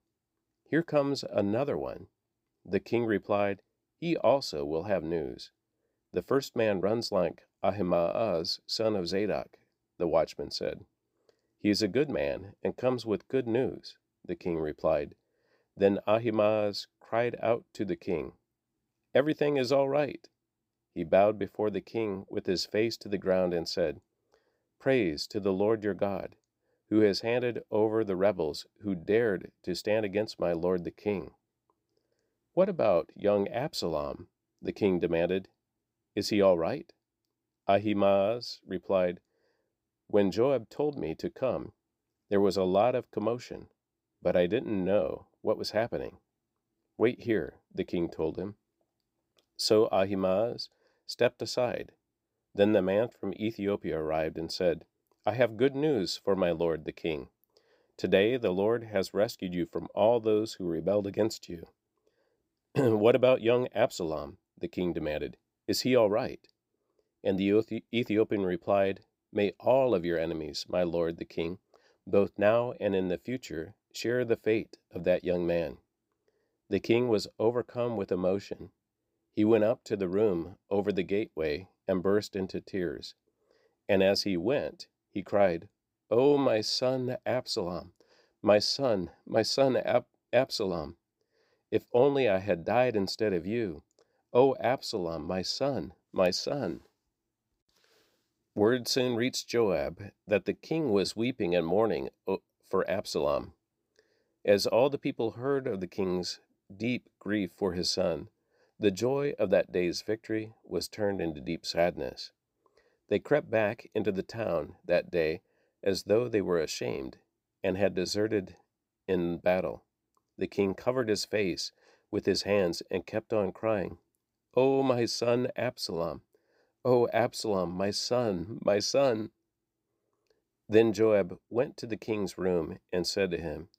Here comes another one. The king replied, He also will have news. The first man runs like Ahimaaz, son of Zadok, the watchman said. He is a good man and comes with good news, the king replied. Then Ahimaaz cried out to the king, Everything is all right. He bowed before the king with his face to the ground and said, Praise to the Lord your God, who has handed over the rebels who dared to stand against my lord the king. What about young Absalom? the king demanded. Is he all right? Ahimaaz replied, When Joab told me to come, there was a lot of commotion, but I didn't know what was happening. Wait here, the king told him. So Ahimaaz. Stepped aside. Then the man from Ethiopia arrived and said, I have good news for my lord the king. Today the Lord has rescued you from all those who rebelled against you. what about young Absalom? the king demanded. Is he all right? And the Ethiopian replied, May all of your enemies, my lord the king, both now and in the future, share the fate of that young man. The king was overcome with emotion. He went up to the room over the gateway and burst into tears. And as he went, he cried, O oh, my son Absalom, my son, my son Ab- Absalom, if only I had died instead of you. O oh, Absalom, my son, my son. Word soon reached Joab that the king was weeping and mourning for Absalom. As all the people heard of the king's deep grief for his son, the joy of that day's victory was turned into deep sadness. They crept back into the town that day as though they were ashamed and had deserted in battle. The king covered his face with his hands and kept on crying, "O oh, my son, Absalom, O oh, Absalom, my son, my son!" Then Joab went to the king's room and said to him,